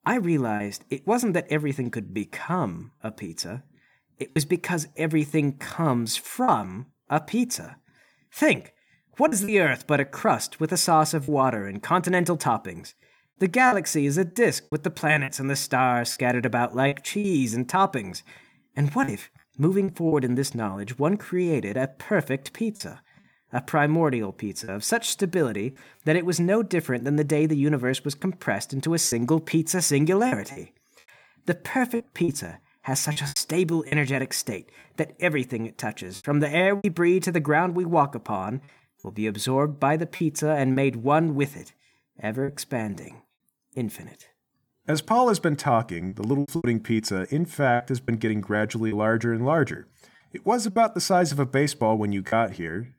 I realized it wasn't that everything could become a pizza. It was because everything comes from a pizza. Think, what is the Earth but a crust with a sauce of water and continental toppings? The galaxy is a disk with the planets and the stars scattered about like cheese and toppings. And what if, moving forward in this knowledge, one created a perfect pizza? A primordial pizza of such stability that it was no different than the day the universe was compressed into a single pizza singularity? The perfect pizza. Has such a stable energetic state that everything it touches, from the air we breathe to the ground we walk upon, will be absorbed by the pizza and made one with it, ever expanding, infinite. As Paul has been talking, the little floating pizza, in fact, has been getting gradually larger and larger. It was about the size of a baseball when you got here,